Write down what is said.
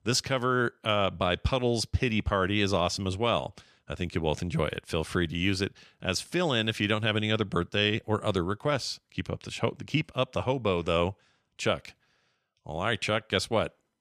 This cover uh, by Puddle's Pity Party is awesome as well. I think you both enjoy it. Feel free to use it as fill-in if you don't have any other birthday or other requests. Keep up the sh- keep up the hobo, though, Chuck. Well, all right, Chuck. Guess what?